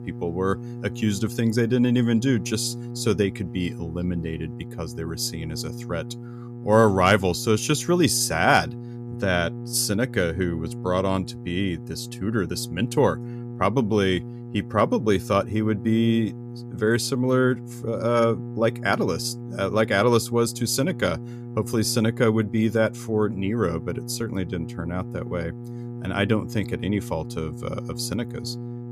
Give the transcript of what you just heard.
people were accused of things they didn't even do, just so they could be eliminated because they were seen as a threat or a rival. So it's just really sad that Seneca, who was brought on to be this tutor, this mentor, probably he probably thought he would be. Very similar, uh, like Attalus, uh, like Attalus was to Seneca. Hopefully, Seneca would be that for Nero, but it certainly didn't turn out that way. And I don't think at any fault of uh, of Seneca's,